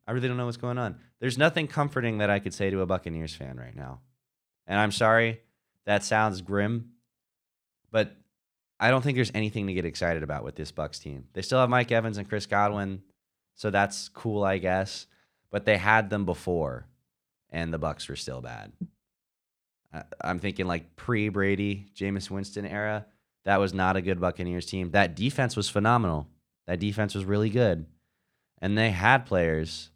I really don't know what's going on. There's nothing comforting that I could say to a Buccaneers fan right now. And I'm sorry that sounds grim, but I don't think there's anything to get excited about with this Bucks team. They still have Mike Evans and Chris Godwin, so that's cool, I guess. But they had them before, and the Bucs were still bad. I'm thinking like pre Brady, Jameis Winston era, that was not a good Buccaneers team. That defense was phenomenal. That defense was really good. And they had players